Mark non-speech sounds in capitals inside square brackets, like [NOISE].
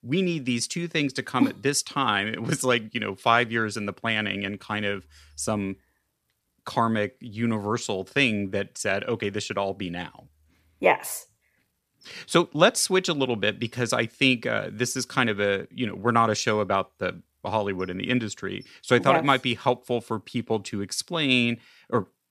we need these two things to come [LAUGHS] at this time. It was like you know five years in the planning and kind of some karmic universal thing that said okay, this should all be now. Yes. So let's switch a little bit because I think uh, this is kind of a you know we're not a show about the Hollywood and the industry so I thought yes. it might be helpful for people to explain or